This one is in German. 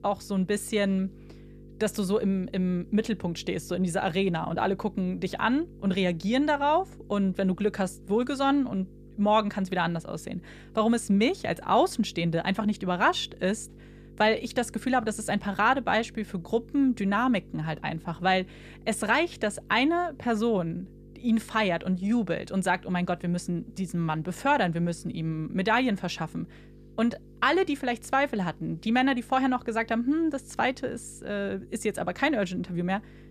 auch so ein bisschen, dass du so im, im Mittelpunkt stehst, so in dieser Arena und alle gucken dich an und reagieren darauf. Und wenn du Glück hast, wohlgesonnen und morgen kann es wieder anders aussehen. Warum es mich als Außenstehende einfach nicht überrascht ist, weil ich das Gefühl habe, das ist ein Paradebeispiel für Gruppendynamiken halt einfach. Weil es reicht, dass eine Person ihn feiert und jubelt und sagt: Oh mein Gott, wir müssen diesen Mann befördern, wir müssen ihm Medaillen verschaffen. Und alle, die vielleicht Zweifel hatten, die Männer, die vorher noch gesagt haben: hm, Das zweite ist, äh, ist jetzt aber kein Urgent Interview mehr,